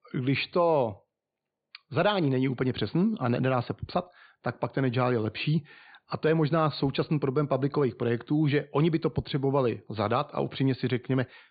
když to zadání není úplně přesný a nedá se popsat, tak pak ten agile je lepší, a to je možná současný problém publikových projektů, že oni by to potřebovali zadat a upřímně si řekněme,